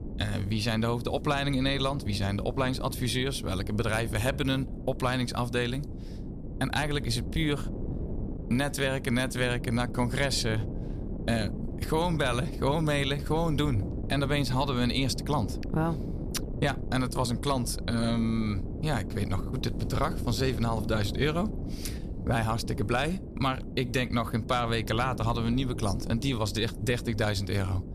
Uh, wie zijn de hoofdopleiding in Nederland? Wie zijn de opleidingsadviseurs? Welke bedrijven hebben een opleidingsafdeling? En eigenlijk is het puur netwerken, netwerken, naar congressen. Uh, gewoon bellen, gewoon mailen, gewoon doen. En opeens hadden we een eerste klant. Ja. Wow. Ja, en het was een klant, um, ja, ik weet nog goed, het bedrag van 7500 euro. Wij hartstikke blij. Maar ik denk nog een paar weken later hadden we een nieuwe klant. En die was 30.000 euro.